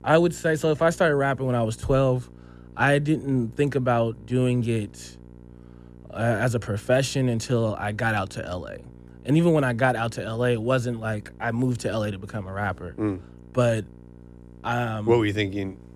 I would say, so if I started rapping when I was 12, I didn't think about doing it uh, as a profession until I got out to LA. And even when I got out to LA, it wasn't like I moved to LA to become a rapper. Mm. But. Um, what were you thinking